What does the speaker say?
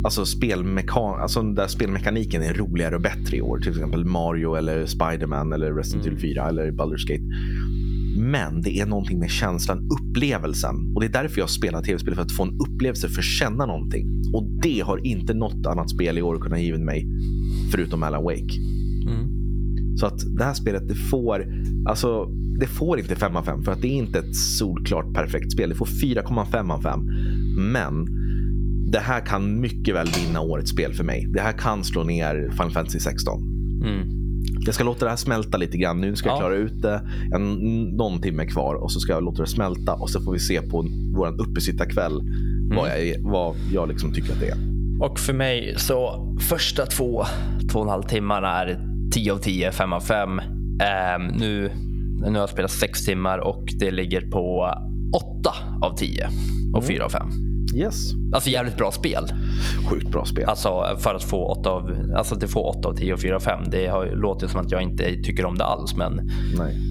Alltså, spelmekan- alltså där spelmekaniken är roligare och bättre i år. Till exempel Mario eller Spiderman eller Evil mm. 4 eller Baldur's Gate. Men det är någonting med känslan, upplevelsen. Och det är därför jag spelar tv-spel, för att få en upplevelse, för att känna någonting. Och det har inte något annat spel i år kunnat givit mig, förutom Alan Wake. Mm. Så att det här spelet, det får, alltså, det får inte 5 av 5, för att det är inte ett solklart perfekt spel. Det får 4,5 av 5. Men det här kan mycket väl vinna årets spel för mig. Det här kan slå ner Final Fantasy 16. Mm. Jag ska låta det här smälta lite grann. Nu ska jag klara ut det, en, någon timme kvar. Och så ska jag låta det smälta och så får vi se på vår kväll. Mm. Vad, jag, vad jag liksom tycker att det är. Och för mig så första två, två och en halv timmarna är 10 av 10, 5 av 5. Um, nu, nu har jag spelat 6 timmar och det ligger på 8 av 10 och 4 mm. av 5. Yes. Alltså jävligt yes. bra spel. Sjukt bra spel. Alltså för att få 8 av 10 alltså, och 4 av 5. Det har ju som att jag inte tycker om det alls, men. Nej.